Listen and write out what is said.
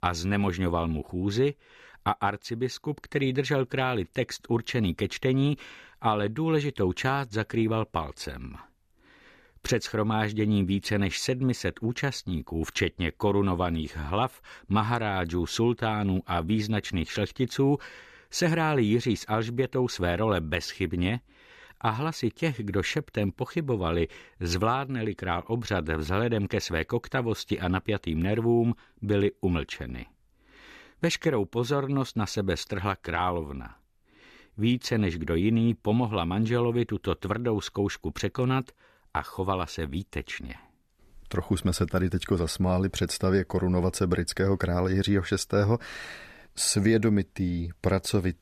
a znemožňoval mu chůzy, a arcibiskup, který držel králi text určený ke čtení, ale důležitou část zakrýval palcem. Před schromážděním více než 700 účastníků, včetně korunovaných hlav, maharádů, sultánů a význačných šlechticů, sehráli Jiří s Alžbětou své role bezchybně a hlasy těch, kdo šeptem pochybovali, zvládneli král obřad vzhledem ke své koktavosti a napjatým nervům, byly umlčeny. Veškerou pozornost na sebe strhla královna. Více než kdo jiný pomohla manželovi tuto tvrdou zkoušku překonat a chovala se výtečně. Trochu jsme se tady teď zasmáli představě korunovace britského krále Jiřího VI., svědomitý,